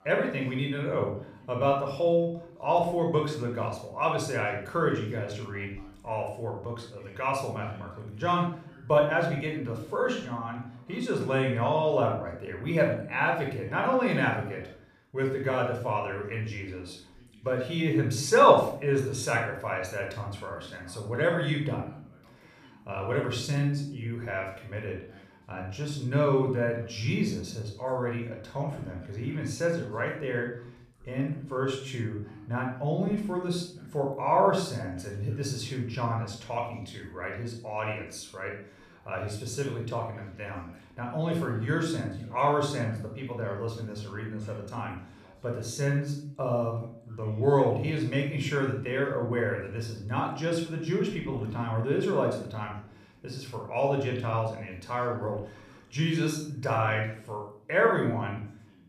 everything we need to know about the whole, all four books of the gospel. Obviously, I encourage you guys to read all four books of the gospel—Matthew, Mark, Luke, and John. But as we get into the First John, he's just laying it all out right there. We have an advocate, not only an advocate with the god the father in jesus but he himself is the sacrifice that atones for our sins so whatever you've done uh, whatever sins you have committed uh, just know that jesus has already atoned for them because he even says it right there in verse 2 not only for this for our sins and this is who john is talking to right his audience right uh, he's specifically talking to them, not only for your sins, your, our sins, the people that are listening to this and reading this at the time, but the sins of the world. He is making sure that they're aware that this is not just for the Jewish people of the time or the Israelites of the time. This is for all the Gentiles in the entire world. Jesus died for everyone.